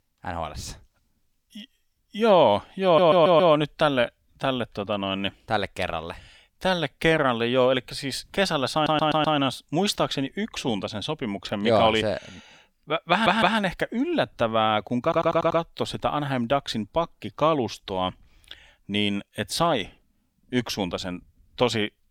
NHL. J- joo, joo, nyt tälle, tälle, tota noin, tälle kerralle. Tälle kerralle, joo. eli siis kesällä sain, muistaakseni, yksuuntaisen sopimuksen, mikä joo, oli se. V- vähän ehkä yllättävää, kun katsoi sitä Anheim Ducksin pakkikalustoa, niin että sai yksuuntaisen tosi